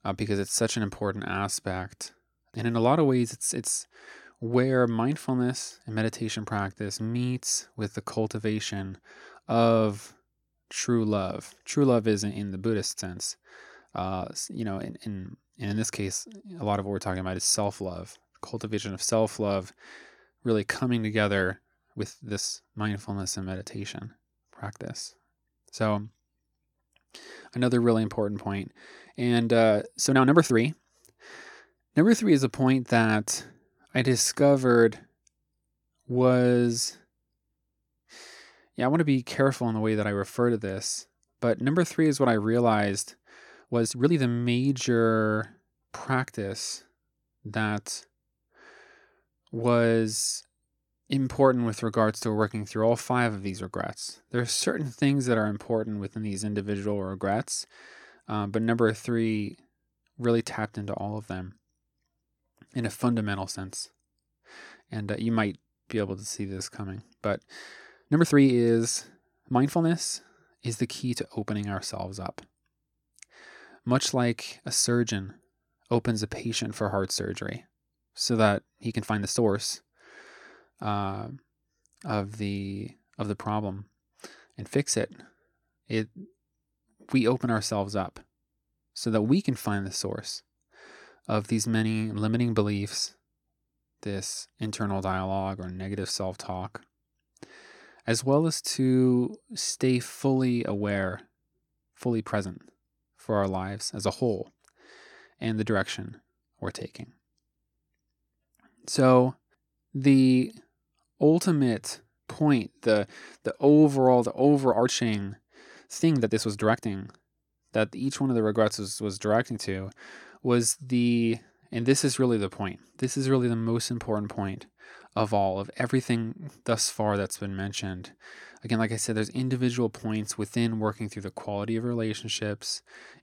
uh, because it's such an important aspect and in a lot of ways it's it's where mindfulness and meditation practice meets with the cultivation of true love true love isn't in the Buddhist sense uh, you know in, in in this case a lot of what we're talking about is self-love cultivation of self-love really coming together with this mindfulness and meditation practice so another really important point point. and uh, so now number three number three is a point that, I discovered was, yeah, I want to be careful in the way that I refer to this, but number three is what I realized was really the major practice that was important with regards to working through all five of these regrets. There are certain things that are important within these individual regrets, uh, but number three really tapped into all of them in a fundamental sense. And uh, you might be able to see this coming. but number three is mindfulness is the key to opening ourselves up. Much like a surgeon opens a patient for heart surgery so that he can find the source uh, of the of the problem and fix it, it we open ourselves up so that we can find the source of these many limiting beliefs this internal dialogue or negative self-talk as well as to stay fully aware fully present for our lives as a whole and the direction we're taking so the ultimate point the the overall the overarching thing that this was directing that each one of the regrets was, was directing to was the and this is really the point this is really the most important point of all of everything thus far that's been mentioned again like i said there's individual points within working through the quality of relationships